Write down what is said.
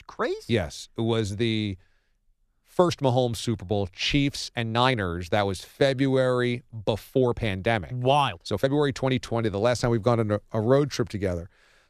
crazy. Yes, it was the first Mahomes Super Bowl, Chiefs and Niners. That was February before pandemic. Wild. So February 2020, the last time we've gone on a road trip together.